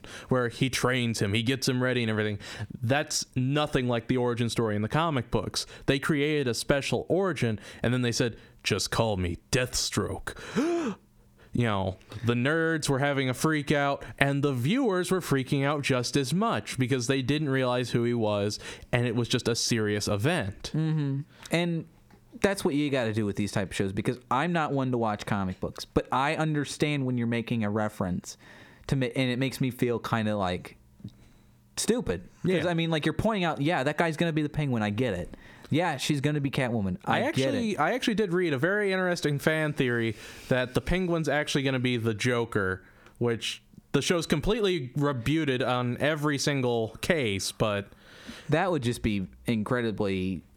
where he trains him, he gets him ready and everything. That's nothing like the origin story in the comic books. They created a special origin and then they said just call me Deathstroke. you know, the nerds were having a freak out and the viewers were freaking out just as much because they didn't realize who he was and it was just a serious event. Mm-hmm. And that's what you got to do with these type of shows because I'm not one to watch comic books. But I understand when you're making a reference to, mi- and it makes me feel kind of like stupid. Because yeah. I mean, like you're pointing out, yeah, that guy's going to be the Penguin. I get it. Yeah, she's gonna be Catwoman. I, I actually, get it. I actually did read a very interesting fan theory that the Penguin's actually gonna be the Joker, which the show's completely rebutted on every single case. But that would just be incredibly.